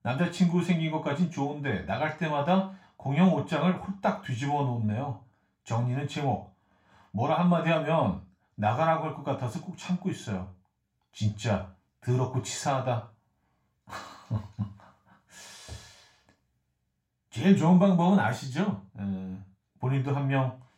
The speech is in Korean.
남자친구 생긴 것까진 좋은데 나갈 때마다 공용 옷장을 홀딱 뒤집어 놓네요 정리는 제목. 뭐라 한마디 하면 나가라고 할것 같아서 꼭 참고 있어요. 진짜 더럽고 치사하다. 제일 좋은 방법은 아시죠? 에. 본인도